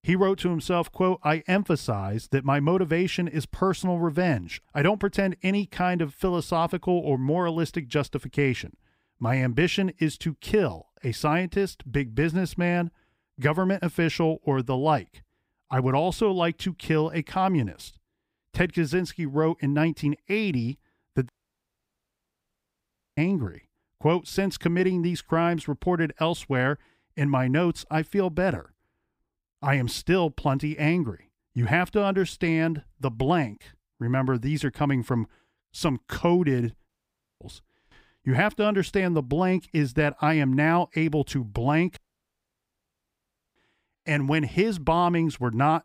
He wrote to himself, quote, I emphasize that my motivation is personal revenge. I don't pretend any kind of philosophical or moralistic justification. My ambition is to kill a scientist, big businessman, government official, or the like. I would also like to kill a communist. Ted Kaczynski wrote in 1980 that the angry. Quote Since committing these crimes reported elsewhere in my notes, I feel better. I am still plenty angry. You have to understand the blank. Remember, these are coming from some coded journals. You have to understand the blank is that I am now able to blank And when his bombings were not